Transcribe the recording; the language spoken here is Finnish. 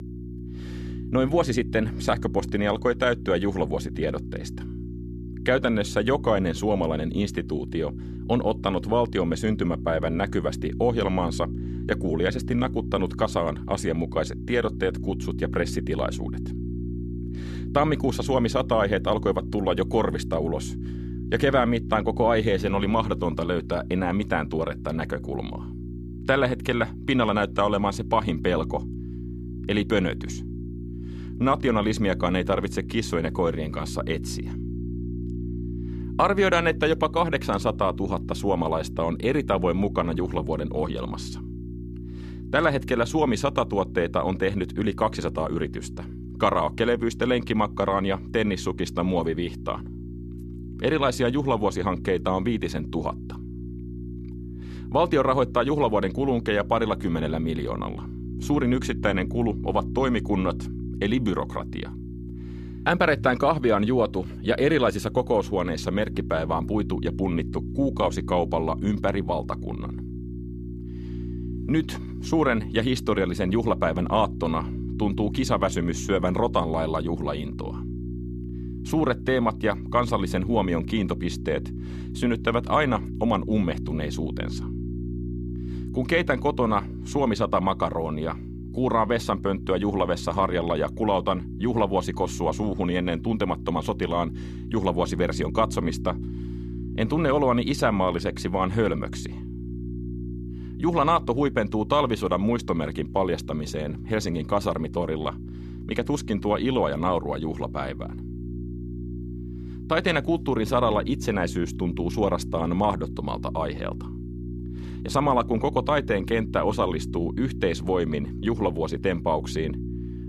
Noin vuosi sitten sähköpostini alkoi täyttyä juhlavuositiedotteista. Käytännössä jokainen suomalainen instituutio on ottanut valtiomme syntymäpäivän näkyvästi ohjelmaansa ja kuuliaisesti nakuttanut kasaan asianmukaiset tiedotteet, kutsut ja pressitilaisuudet. Tammikuussa Suomi 100-aiheet alkoivat tulla jo korvista ulos, ja kevään mittaan koko aiheeseen oli mahdotonta löytää enää mitään tuoretta näkökulmaa. Tällä hetkellä pinnalla näyttää olemaan se pahin pelko, eli pönötys nationalismiakaan ei tarvitse kissojen koirien kanssa etsiä. Arvioidaan, että jopa 800 000 suomalaista on eri tavoin mukana juhlavuoden ohjelmassa. Tällä hetkellä Suomi 100 tuotteita on tehnyt yli 200 yritystä. Karaokelevyistä lenkkimakkaraan ja tennissukista muovivihtaan. Erilaisia juhlavuosihankkeita on viitisen tuhatta. Valtio rahoittaa juhlavuoden kulunkeja parilla kymmenellä miljoonalla. Suurin yksittäinen kulu ovat toimikunnat, eli byrokratia. Ämpäreittäin kahvia on juotu ja erilaisissa kokoushuoneissa merkkipäivään puitu ja punnittu kuukausikaupalla ympäri valtakunnan. Nyt suuren ja historiallisen juhlapäivän aattona tuntuu kisaväsymys syövän rotanlailla juhlaintoa. Suuret teemat ja kansallisen huomion kiintopisteet synnyttävät aina oman ummehtuneisuutensa. Kun keitän kotona Suomi sata makaronia, Kuuraa vessanpönttöä juhlavessa harjalla ja kulautan juhlavuosikossua suuhuni ennen tuntemattoman sotilaan juhlavuosiversion katsomista. En tunne oloani isänmaalliseksi, vaan hölmöksi. Juhla naatto huipentuu talvisodan muistomerkin paljastamiseen Helsingin kasarmitorilla, mikä tuskin tuo iloa ja naurua juhlapäivään. Taiteen ja kulttuurin saralla itsenäisyys tuntuu suorastaan mahdottomalta aiheelta. Ja samalla kun koko taiteen kenttä osallistuu yhteisvoimin juhlavuositempauksiin,